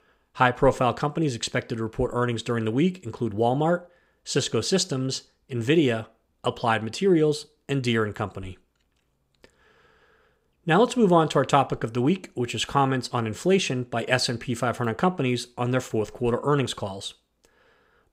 high profile companies expected to report earnings during the week include walmart cisco systems nvidia applied materials and deer and company now let's move on to our topic of the week, which is comments on inflation by S&P 500 companies on their fourth quarter earnings calls.